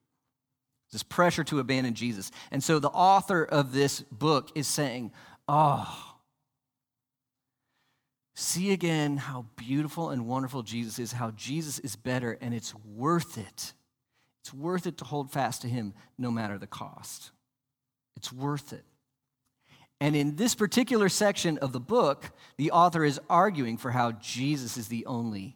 this pressure to abandon jesus and so the author of this book is saying oh See again how beautiful and wonderful Jesus is, how Jesus is better, and it's worth it. It's worth it to hold fast to him no matter the cost. It's worth it. And in this particular section of the book, the author is arguing for how Jesus is the only